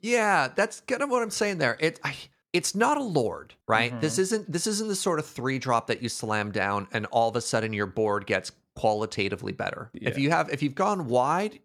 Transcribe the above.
Yeah, that's kind of what I'm saying there. It's it's not a lord, right? Mm-hmm. This isn't this isn't the sort of three drop that you slam down, and all of a sudden your board gets qualitatively better yeah. if you have if you've gone wide